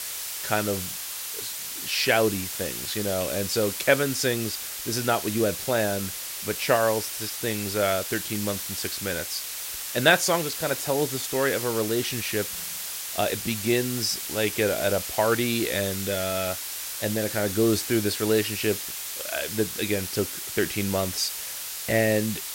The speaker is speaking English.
kind of shouty things, you know. And so Kevin sings, "This is not what you had planned," but Charles, this thing's thirteen uh, months and six minutes, and that song just kind of tells the story of a relationship. Uh, it begins like at a, at a party, and uh, and then it kind of goes through this relationship that again took thirteen months, and